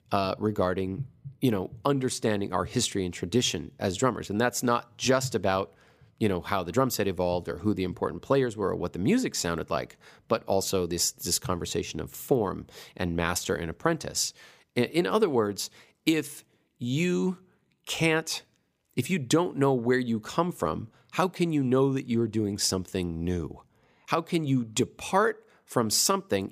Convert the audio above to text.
uh, regarding, you know, understanding our history and tradition as drummers. And that's not just about, you know, how the drum set evolved or who the important players were or what the music sounded like, but also this, this conversation of form and master and apprentice. In other words, if you can't, if you don't know where you come from, how can you know that you're doing something new? How can you depart from something,